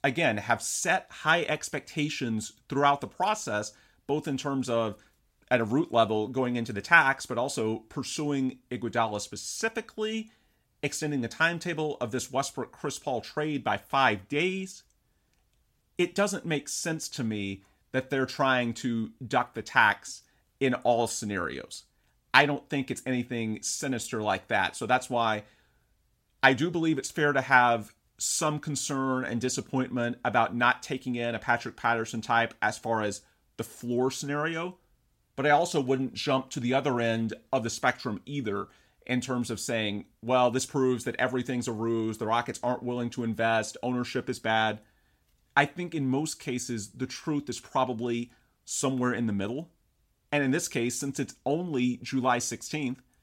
again, have set high expectations throughout the process, both in terms of at a root level going into the tax, but also pursuing Iguodala specifically, extending the timetable of this Westbrook-Chris Paul trade by five days... It doesn't make sense to me that they're trying to duck the tax in all scenarios. I don't think it's anything sinister like that. So that's why I do believe it's fair to have some concern and disappointment about not taking in a Patrick Patterson type as far as the floor scenario. But I also wouldn't jump to the other end of the spectrum either in terms of saying, well, this proves that everything's a ruse. The Rockets aren't willing to invest. Ownership is bad. I think in most cases the truth is probably somewhere in the middle. And in this case since it's only July 16th,